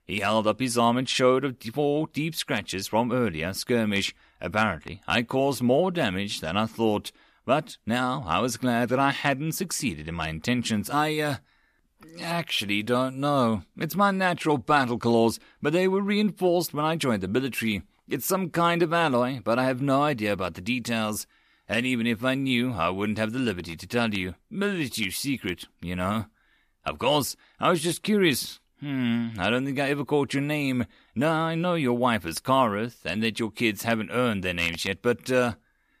He held up his arm and showed four deep, deep scratches from earlier skirmish. Apparently, I caused more damage than I thought. But, now, I was glad that I hadn't succeeded in my intentions. I, uh, actually don't know. It's my natural battle claws, but they were reinforced when I joined the military. It's some kind of alloy, but I have no idea about the details. And even if I knew, I wouldn't have the liberty to tell you. Military secret, you know. Of course, I was just curious. Hmm, I don't think I ever caught your name. Now, I know your wife is Karith, and that your kids haven't earned their names yet, but, uh,